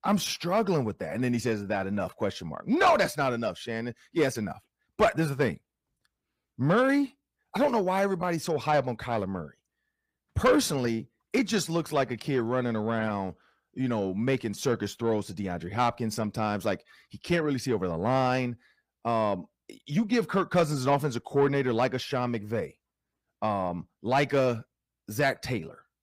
I'm struggling with that. And then he says, is that enough? Question mark. No, that's not enough, Shannon. Yes, yeah, enough. But there's the thing. Murray, I don't know why everybody's so high up on Kyler Murray. Personally, it just looks like a kid running around, you know, making circus throws to DeAndre Hopkins sometimes. Like he can't really see over the line. Um, you give Kirk Cousins an offensive coordinator like a Sean McVay, um, like a Zach Taylor.